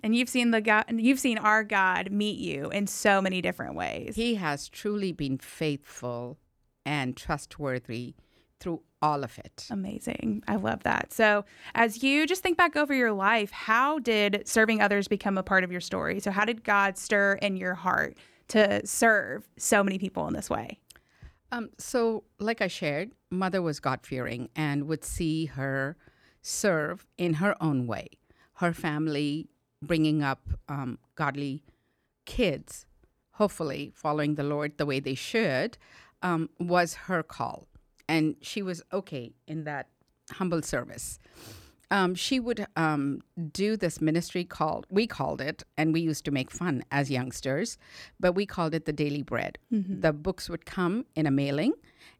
And you've seen the God, you've seen our God, meet you in so many different ways. He has truly been faithful and trustworthy. Through all of it. Amazing. I love that. So, as you just think back over your life, how did serving others become a part of your story? So, how did God stir in your heart to serve so many people in this way? Um, so, like I shared, Mother was God fearing and would see her serve in her own way. Her family bringing up um, godly kids, hopefully, following the Lord the way they should, um, was her call. And she was okay in that humble service. Um, she would um, do this ministry called, we called it, and we used to make fun as youngsters, but we called it the daily bread. Mm-hmm. The books would come in a mailing,